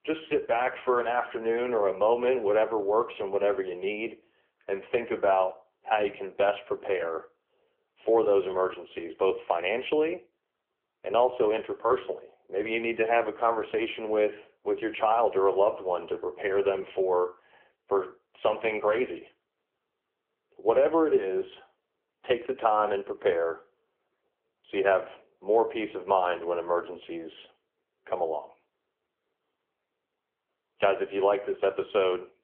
just sit back for an afternoon or a moment, whatever works and whatever you need, and think about how you can best prepare for those emergencies, both financially and also interpersonally. Maybe you need to have a conversation with, with your child or a loved one to prepare them for, for something crazy. Whatever it is, take the time and prepare. So, you have more peace of mind when emergencies come along. Guys, if you like this episode,